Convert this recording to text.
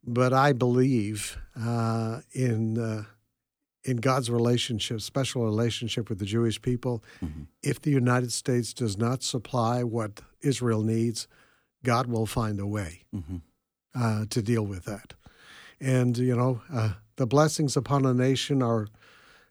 But I believe uh, in. Uh, in god's relationship special relationship with the jewish people mm-hmm. if the united states does not supply what israel needs god will find a way mm-hmm. uh, to deal with that and you know uh, the blessings upon a nation are